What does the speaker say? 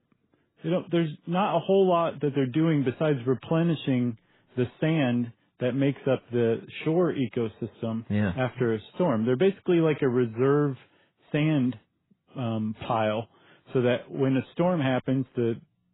They don't, there's not a whole lot that they're doing besides replenishing the sand that makes up the shore ecosystem yeah. after a storm. They're basically like a reserve sand um, pile, so that when a storm happens, the